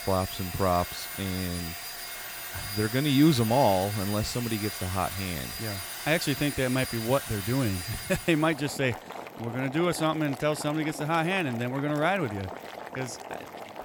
flops and props, and they're going to use them all unless somebody gets the hot hand. Yeah, I actually think that might be what they're doing. they might just say, We're going to do something until somebody gets the hot hand, and then we're going to ride with you.